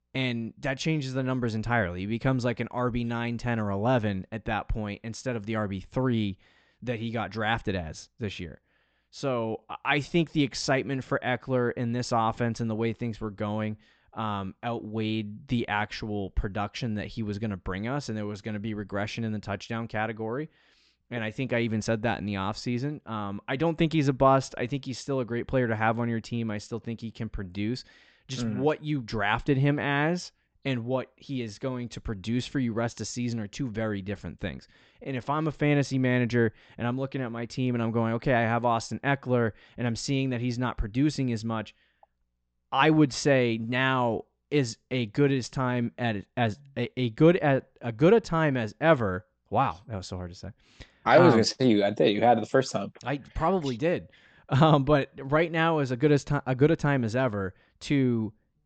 And that changes the numbers entirely. He becomes like an RB9, 10, or 11 at that point instead of the RB3 that he got drafted as this year. So, I think the excitement for Eckler in this offense and the way things were going um, outweighed the actual production that he was going to bring us. And there was going to be regression in the touchdown category. And I think I even said that in the offseason. Um, I don't think he's a bust. I think he's still a great player to have on your team. I still think he can produce just yeah. what you drafted him as. And what he is going to produce for you rest of season are two very different things. And if I'm a fantasy manager and I'm looking at my team and I'm going, okay, I have Austin Eckler and I'm seeing that he's not producing as much, I would say now is a good as time at as a, a, good, at, a good a good time as ever. Wow, that was so hard to say. I was gonna say you I did you, you had it the first time. I probably did. Um, but right now is a good as time a good a time as ever to